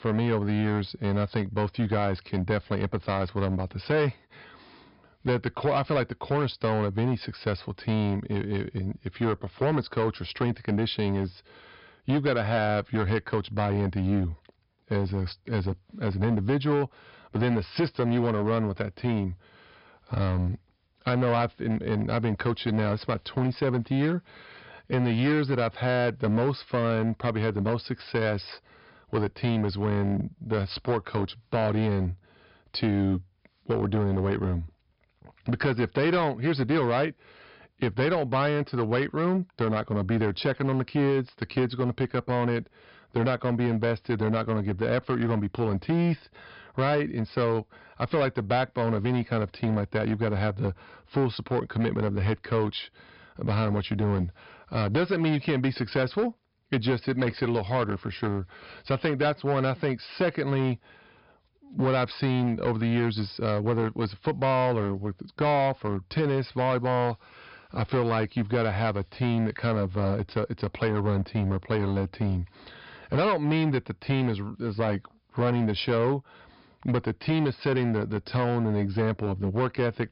me over the years, and I think both you guys can definitely empathize what I'm about to say. That the I feel like the cornerstone of any successful team, if you're a performance coach or strength and conditioning, is you've got to have your head coach buy into you as a, as a as an individual. Then the system you want to run with that team, um, I know I've and, and I've been coaching now. It's my 27th year, and the years that I've had the most fun, probably had the most success with a team is when the sport coach bought in to what we're doing in the weight room. Because if they don't, here's the deal, right? If they don't buy into the weight room, they're not going to be there checking on the kids. The kids are going to pick up on it they're not going to be invested they're not going to give the effort you're going to be pulling teeth right and so i feel like the backbone of any kind of team like that you've got to have the full support and commitment of the head coach behind what you're doing uh, doesn't mean you can't be successful it just it makes it a little harder for sure so i think that's one i think secondly what i've seen over the years is uh, whether it was football or with golf or tennis volleyball i feel like you've got to have a team that kind of uh, it's a it's a player run team or player led team and I don't mean that the team is is like running the show, but the team is setting the the tone and the example of the work ethic,